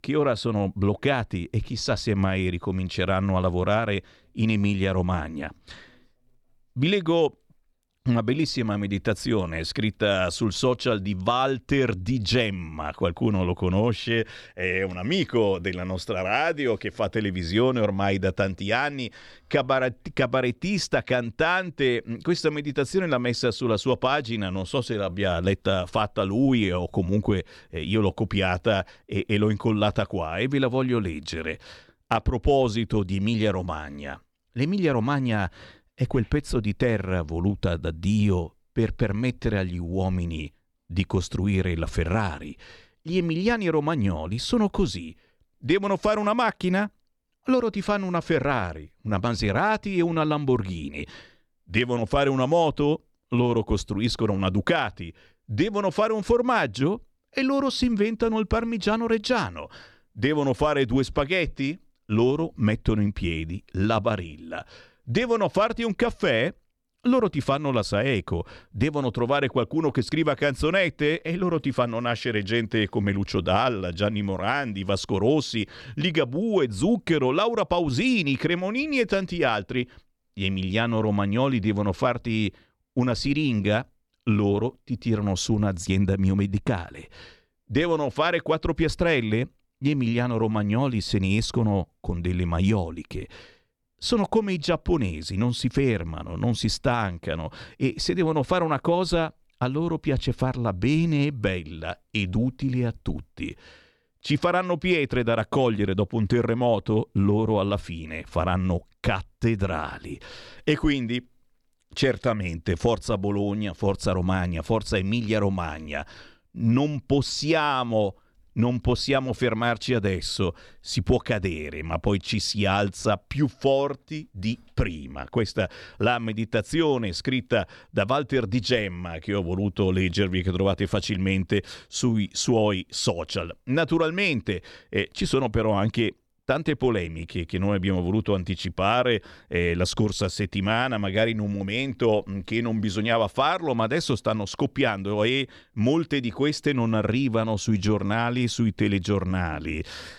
che ora sono bloccati e chissà se mai ricominceranno a lavorare in Emilia Romagna vi leggo una bellissima meditazione scritta sul social di Walter Di Gemma. Qualcuno lo conosce, è un amico della nostra radio che fa televisione ormai da tanti anni, cabarettista, cantante. Questa meditazione l'ha messa sulla sua pagina. Non so se l'abbia letta fatta lui o comunque io l'ho copiata e, e l'ho incollata qua e ve la voglio leggere. A proposito di Emilia Romagna, l'Emilia Romagna. È quel pezzo di terra voluta da Dio per permettere agli uomini di costruire la Ferrari. Gli emiliani romagnoli sono così. Devono fare una macchina? Loro ti fanno una Ferrari, una Maserati e una Lamborghini. Devono fare una moto? Loro costruiscono una Ducati. Devono fare un formaggio? E loro si inventano il Parmigiano Reggiano. Devono fare due spaghetti? Loro mettono in piedi la Barilla. Devono farti un caffè? Loro ti fanno la Saeco. Devono trovare qualcuno che scriva canzonette? E loro ti fanno nascere gente come Lucio Dalla, Gianni Morandi, Vasco Rossi, Ligabue, Zucchero, Laura Pausini, Cremonini e tanti altri. Gli Emiliano Romagnoli devono farti una siringa? Loro ti tirano su un'azienda biomedicale. Devono fare quattro piastrelle? Gli Emiliano Romagnoli se ne escono con delle maioliche. Sono come i giapponesi, non si fermano, non si stancano e se devono fare una cosa a loro piace farla bene e bella ed utile a tutti. Ci faranno pietre da raccogliere dopo un terremoto, loro alla fine faranno cattedrali. E quindi, certamente, Forza Bologna, Forza Romagna, Forza Emilia Romagna, non possiamo... Non possiamo fermarci adesso, si può cadere, ma poi ci si alza più forti di prima. Questa la meditazione scritta da Walter Digemma, che ho voluto leggervi e che trovate facilmente sui suoi social. Naturalmente, eh, ci sono, però, anche. Tante polemiche che noi abbiamo voluto anticipare eh, la scorsa settimana, magari in un momento che non bisognava farlo, ma adesso stanno scoppiando e molte di queste non arrivano sui giornali, sui telegiornali.